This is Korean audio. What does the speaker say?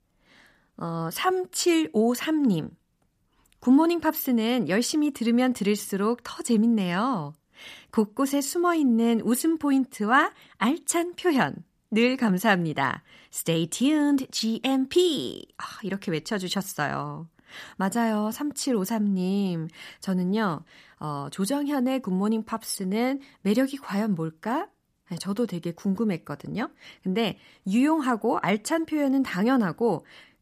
어3753님 굿모닝 팝스는 열심히 들으면 들을수록 더 재밌네요. 곳곳에 숨어있는 웃음 포인트와 알찬 표현 늘 감사합니다. Stay tuned GMP 어, 이렇게 외쳐주셨어요. 맞아요 3753님 저는요 어, 조정현의 굿모닝 팝스는 매력이 과연 뭘까 저도 되게 궁금했거든요. 근데 유용하고 알찬 표현은 당연하고